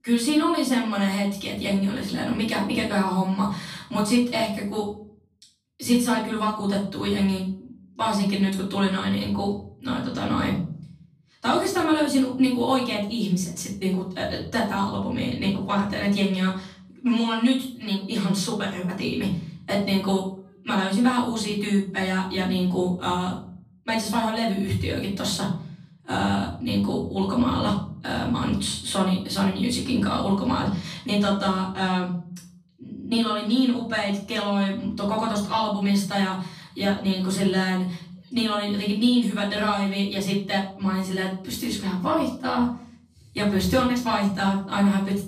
kyllä siinä oli semmoinen hetki, että jengi oli silleen, no mikä, mikäköhän homma. Mutta sitten ehkä kun, sitten sai kyllä vakuutettua jengin, varsinkin nyt kun tuli noin niin kuin, noin tota noin. Tai oikeastaan mä löysin niinku oikeat ihmiset sitten niinku, tätä albumia niinku, varten, Et jengi on, mulla on nyt niinku ihan superhyvä tiimi. Että niinku mä löysin vähän uusia tyyppejä ja niin uh, mä itse asiassa vaihdan levyyhtiöäkin tuossa. Öö, uh, niinku, mä oon nyt Sony, Sony Musicin kanssa ulkomailla, niin tota ä, niillä oli niin upeit keloi to koko tosta albumista ja, ja niin kuin niillä oli jotenkin niin hyvä drive ja sitten mä olin silleen, että pystyisiköhän vaihtaa? Ja pystyi onneksi vaihtaa, ainahan